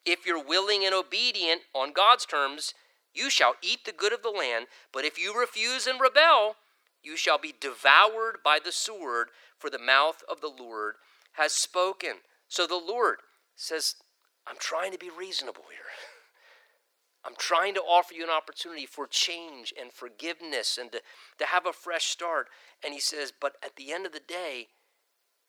If you're willing and obedient on God's terms, you shall eat the good of the land. But if you refuse and rebel, you shall be devoured by the sword, for the mouth of the Lord has spoken. So the Lord says, I'm trying to be reasonable here i'm trying to offer you an opportunity for change and forgiveness and to, to have a fresh start and he says but at the end of the day